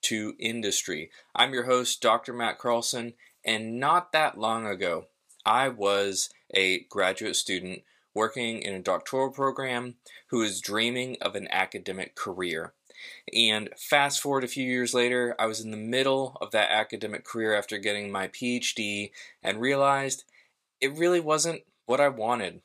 to industry. I'm your host, Dr. Matt Carlson, and not that long ago, I was a graduate student working in a doctoral program who was dreaming of an academic career. And fast forward a few years later, I was in the middle of that academic career after getting my PhD and realized it really wasn't what i wanted